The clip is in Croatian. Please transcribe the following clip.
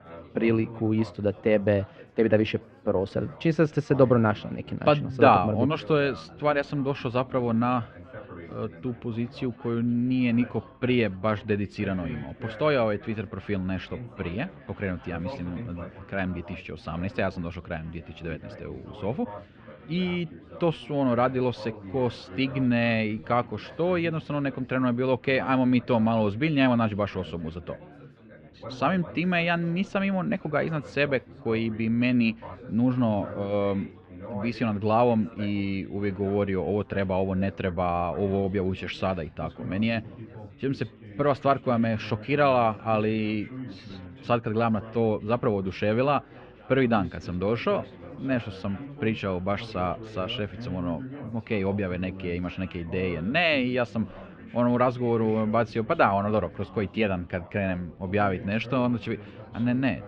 priliku isto da tebe, tebi da više prosjerate? Čini se da ste se dobro našli na neki način. Pa Sada da, ono biti. što je stvar, ja sam došao zapravo na uh, tu poziciju koju nije niko prije baš dedicirano imao. Postojao je Twitter profil nešto prije, pokrenuti ja mislim krajem 2018. ja sam došao krajem 2019. u, u Sofu i to su ono, radilo se ko stigne i kako što i jednostavno u nekom trenutku je bilo ok, ajmo mi to malo ozbiljnije, ajmo naći baš osobu za to. Samim time ja nisam imao nekoga iznad sebe koji bi meni nužno um, viso nad glavom i uvijek govorio ovo treba, ovo ne treba, ovo objavu ćeš sada i tako. Meni je, čim se, prva stvar koja me šokirala, ali sad kad gledam na to zapravo oduševila, prvi dan kad sam došao, nešto sam pričao baš sa, sa, šeficom, ono, ok, objave neke, imaš neke ideje, ne, i ja sam ono u razgovoru bacio, pa da, ono, dobro, kroz koji tjedan kad krenem objaviti nešto, onda će bi, a ne, ne,